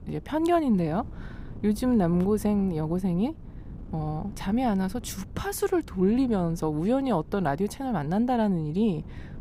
이제 편견인데요. 요즘 남고생, 여고생이, 어, 잠이 안 와서 주파수를 돌리면서 우연히 어떤 라디오 채널 만난다라는 일이